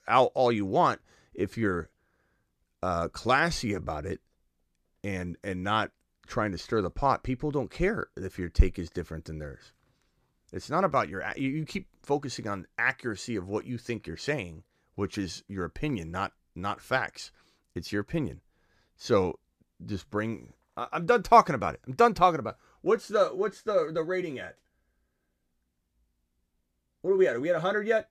out all you want if you're uh, classy about it and and not trying to stir the pot. People don't care if your take is different than theirs. It's not about your. You keep focusing on accuracy of what you think you're saying, which is your opinion, not not facts. It's your opinion. So just bring. I'm done talking about it. I'm done talking about. It. What's the What's the, the rating at? What are we at? Are we at 100 yet?